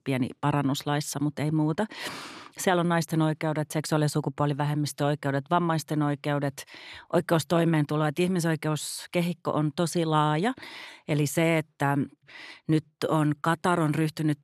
pieni parannuslaissa, mutta ei muuta. Siellä on naisten oikeudet, seksuaali- ja sukupuolivähemmistöoikeudet, vammaisten oikeudet, oikeustoimeentuloa, ihmisoikeuskehikko on tosi laaja. Eli se, että nyt on Kataron ryhtynyt